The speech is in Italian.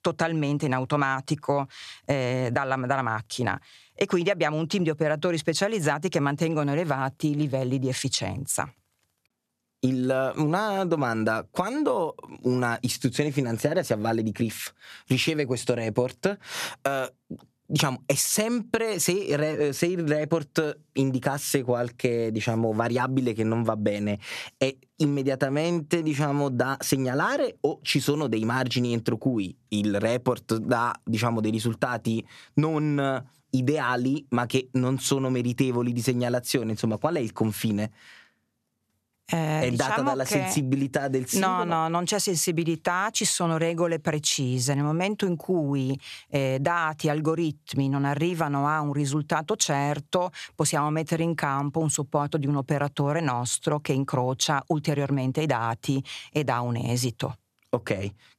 totalmente in automatico eh, dalla, dalla macchina. E quindi abbiamo un team di operatori specializzati che mantengono elevati i livelli di efficienza. Il, una domanda: quando una istituzione finanziaria si avvale di CRIF, riceve questo report, eh, diciamo, è sempre se, re, se il report indicasse qualche diciamo, variabile che non va bene, è immediatamente diciamo, da segnalare o ci sono dei margini entro cui il report dà diciamo, dei risultati non? ideali ma che non sono meritevoli di segnalazione, insomma qual è il confine? Eh, è diciamo data dalla che... sensibilità del sistema? No, no, non c'è sensibilità, ci sono regole precise. Nel momento in cui eh, dati, algoritmi non arrivano a un risultato certo, possiamo mettere in campo un supporto di un operatore nostro che incrocia ulteriormente i dati e dà un esito. Ok.